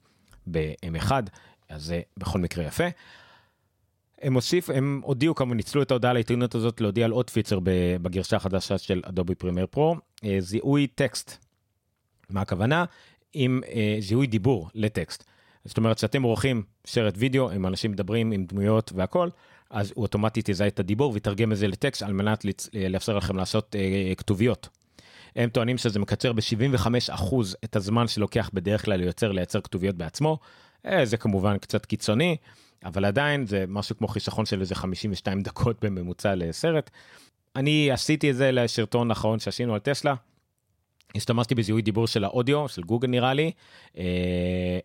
ב-M1 אז זה בכל מקרה יפה. הם הוסיף, הם הודיעו כמובן, ניצלו את ההודעה לעיתונות הזאת, להודיע על עוד פיצר בגרשה החדשה של אדובי פרימייר פרו, זיהוי טקסט. מה הכוונה? עם זיהוי דיבור לטקסט. זאת אומרת, שאתם עורכים שרת וידאו, עם אנשים מדברים עם דמויות והכל, אז הוא אוטומטית יזהה את הדיבור ויתרגם את זה לטקסט על מנת לאפשר לכם לעשות כתוביות. הם טוענים שזה מקצר ב-75% את הזמן שלוקח בדרך כלל לייצר, לייצר כתוביות בעצמו. זה כמובן קצת קיצוני. אבל עדיין זה משהו כמו חישכון של איזה 52 דקות בממוצע לסרט. אני עשיתי את זה לשרטון האחרון שעשינו על טסלה. השתמשתי בזיהוי דיבור של האודיו של גוגל נראה לי